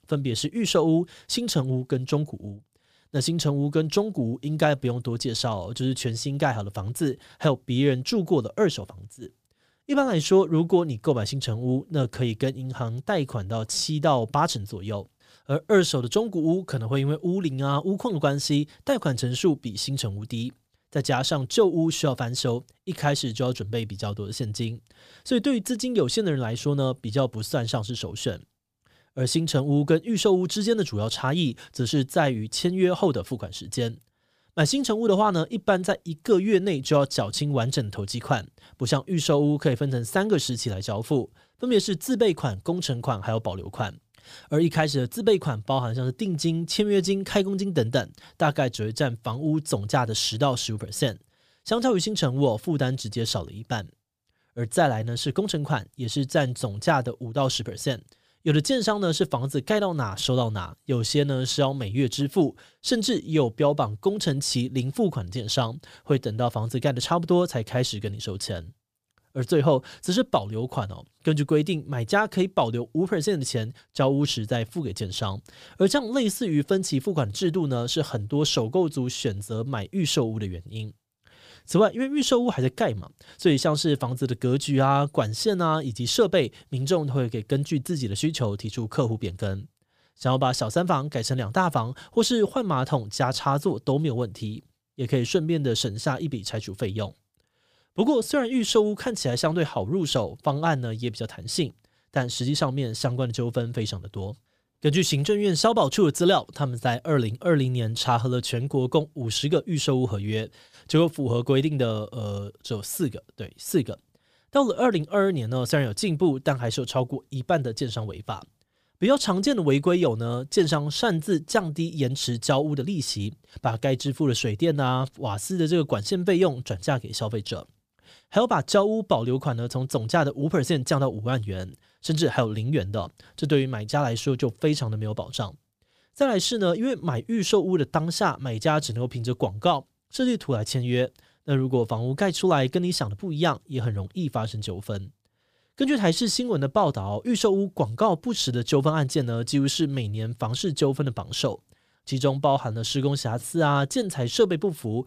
分别是预售屋、新城屋跟中古屋。那新城屋跟中古屋应该不用多介绍，就是全新盖好的房子，还有别人住过的二手房子。一般来说，如果你购买新城屋，那可以跟银行贷款到七到八成左右；而二手的中古屋可能会因为屋龄啊、屋况的关系，贷款成数比新城屋低。再加上旧屋需要翻修，一开始就要准备比较多的现金，所以对于资金有限的人来说呢，比较不算上是首选。而新城屋跟预售屋之间的主要差异，则是在于签约后的付款时间。买新城屋的话呢，一般在一个月内就要缴清完整投机款，不像预售屋可以分成三个时期来交付，分别是自备款、工程款还有保留款。而一开始的自备款包含像是定金、签约金、开工金等等，大概只会占房屋总价的十到十五 percent，相较于新城，我负担直接少了一半。而再来呢是工程款，也是占总价的五到十 percent。有的建商呢是房子盖到哪收到哪，有些呢是要每月支付，甚至也有标榜工程期零付款的建商，会等到房子盖的差不多才开始跟你收钱。而最后则是保留款哦。根据规定，买家可以保留五 percent 的钱交屋时再付给建商。而这样类似于分期付款制度呢，是很多首购族选择买预售屋的原因。此外，因为预售屋还在盖嘛，所以像是房子的格局啊、管线啊以及设备，民众都会根据自己的需求提出客户变更，想要把小三房改成两大房，或是换马桶加插座都没有问题，也可以顺便的省下一笔拆除费用。不过，虽然预售屋看起来相对好入手，方案呢也比较弹性，但实际上面相关的纠纷非常的多。根据行政院消保处的资料，他们在二零二零年查核了全国共五十个预售屋合约，结果符合规定的呃只有四个，对四个。到了二零二二年呢，虽然有进步，但还是有超过一半的建商违法。比较常见的违规有呢，建商擅自降低延迟交屋的利息，把该支付的水电啊、瓦斯的这个管线费用转嫁给消费者。还要把交屋保留款呢，从总价的五 percent 降到五万元，甚至还有零元的，这对于买家来说就非常的没有保障。再来是呢，因为买预售屋的当下，买家只能够凭着广告、设计图来签约，那如果房屋盖出来跟你想的不一样，也很容易发生纠纷。根据台视新闻的报道，预售屋广告不实的纠纷案件呢，几乎是每年房事纠纷的榜首，其中包含了施工瑕疵啊、建材设备不符